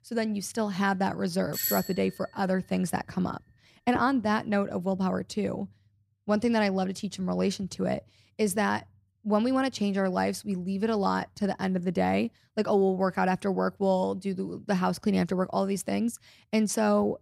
So then you still have that reserve throughout the day for other things that come up. And on that note of willpower, too, one thing that I love to teach in relation to it is that when we want to change our lives, we leave it a lot to the end of the day. Like, oh, we'll work out after work, we'll do the, the house cleaning after work, all these things. And so